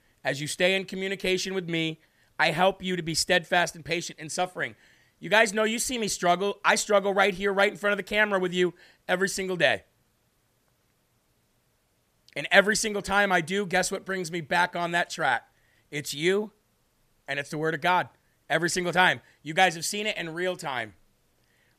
As you stay in communication with me, I help you to be steadfast and patient in suffering. You guys know you see me struggle. I struggle right here, right in front of the camera with you every single day. And every single time I do, guess what brings me back on that track? It's you and it's the Word of God every single time. You guys have seen it in real time.